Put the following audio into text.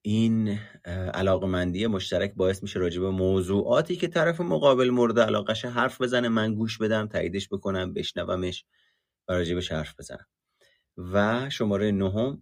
این علاقمندی مشترک باعث میشه راجب به موضوعاتی که طرف مقابل مورد علاقش حرف بزنه من گوش بدم تاییدش بکنم بشنومش و راجبش حرف بزنم و شماره نهم